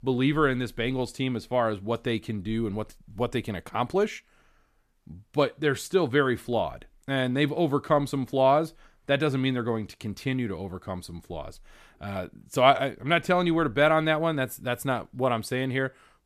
believer in this Bengals team as far as what they can do and what what they can accomplish. But they're still very flawed, and they've overcome some flaws. That doesn't mean they're going to continue to overcome some flaws. Uh, so I, I, I'm not telling you where to bet on that one. That's that's not what I'm saying here.